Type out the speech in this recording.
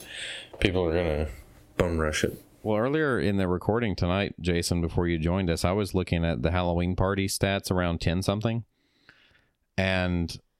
people are gonna bum rush it. Well, earlier in the recording tonight, Jason, before you joined us, I was looking at the Halloween party stats around ten something, and